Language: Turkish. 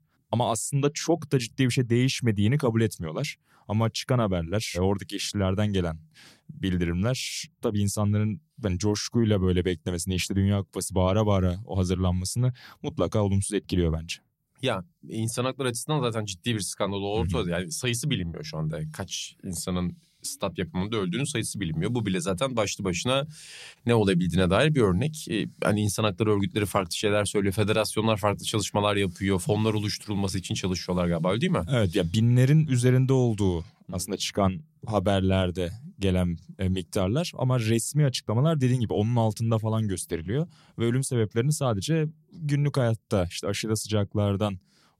Ama aslında çok da ciddi bir şey değişmediğini kabul etmiyorlar. Ama çıkan haberler, oradaki işçilerden gelen bildirimler tabii insanların yani coşkuyla böyle beklemesini, işte Dünya Kupası bağıra bağıra o hazırlanmasını mutlaka olumsuz etkiliyor bence. Ya insan hakları açısından zaten ciddi bir skandalı ortada. Yani sayısı bilinmiyor şu anda. Kaç insanın stat yapımında öldüğünün sayısı bilinmiyor. Bu bile zaten başlı başına ne olabildiğine dair bir örnek. Hani insan hakları örgütleri farklı şeyler söylüyor. Federasyonlar farklı çalışmalar yapıyor. Fonlar oluşturulması için çalışıyorlar galiba değil mi? Evet ya binlerin üzerinde olduğu... Aslında çıkan haberlerde gelen miktarlar ama resmi açıklamalar dediğin gibi onun altında falan gösteriliyor. Ve ölüm sebeplerini sadece günlük hayatta işte aşırı sıcaklardan...